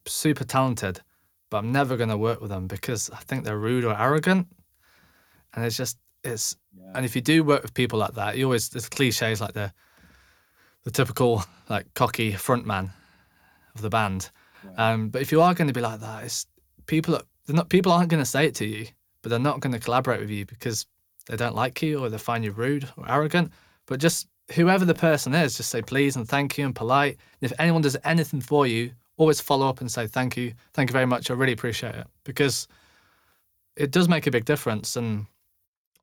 super talented, but I'm never gonna work with them because I think they're rude or arrogant. And it's just it's, yeah. and if you do work with people like that, you always there's cliches like the, the typical like cocky frontman. Of the band. Right. Um, but if you are going to be like that, it's people, are, they're not, people aren't going to say it to you, but they're not going to collaborate with you because they don't like you or they find you rude or arrogant. But just whoever the person is, just say please and thank you and polite. And if anyone does anything for you, always follow up and say thank you. Thank you very much. I really appreciate it because it does make a big difference. And